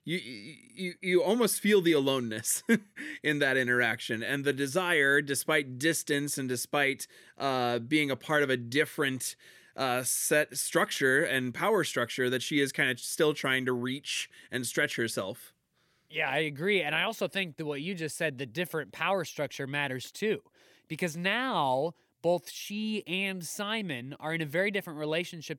You, you you almost feel the aloneness in that interaction and the desire, despite distance and despite uh, being a part of a different uh, set structure and power structure that she is kind of still trying to reach and stretch herself. Yeah, I agree. And I also think that what you just said, the different power structure matters too because now, both she and Simon are in a very different relationship